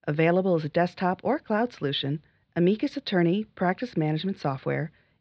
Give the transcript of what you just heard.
Available as a desktop or cloud solution, Amicus Attorney Practice Management Software